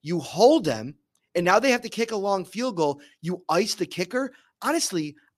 you hold them and now they have to kick a long field goal you ice the kicker honestly